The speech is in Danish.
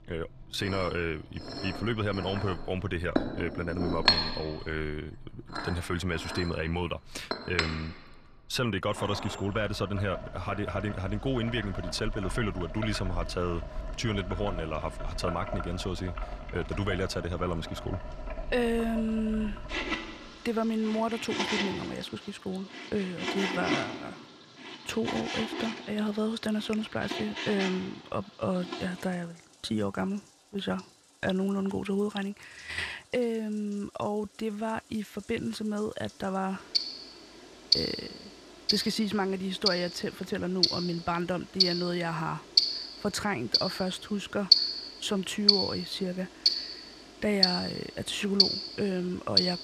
senere øh, i, i forløbet her, men ovenpå oven på det her, øh, blandt andet med mobbning og øh, den her følelse med, at systemet er imod dig. Øh, selvom det er godt for dig at skifte skole, hvad er det så den her, har det, har, det, har det en god indvirkning på dit selvbillede? Føler du, at du ligesom har taget tyren lidt på hånden, eller har, har taget magten igen, så at sige, øh, da du valgte at tage det her valg om at skifte skole? Øhm, det var min mor, der tog beslutningen om, at jeg skulle skifte skole, øh, og det var to år efter, at jeg havde været hos den her sundhedsplejerske. Øh, og sundhedsplejerske. og ja, der er jeg vel. 10 år gammel, hvis jeg er nogenlunde god til hovedregning. Øhm, og det var i forbindelse med, at der var, øh, det skal siges, mange af de historier, jeg t- fortæller nu om min barndom, det er noget, jeg har fortrængt og først husker som 20-årig, cirka, da jeg øh, er til psykolog, øh, og, jeg,